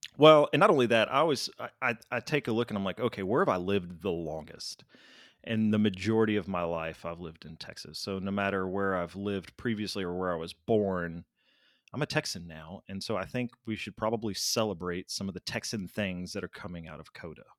well and not only that i always I, I take a look and i'm like okay where have i lived the longest and the majority of my life i've lived in texas so no matter where i've lived previously or where i was born i'm a texan now and so i think we should probably celebrate some of the texan things that are coming out of coda